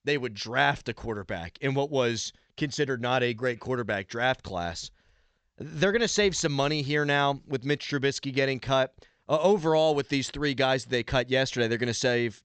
they would draft a quarterback in what was considered not a great quarterback draft class. They're going to save some money here now with Mitch Trubisky getting cut. Uh, overall with these three guys that they cut yesterday they're gonna save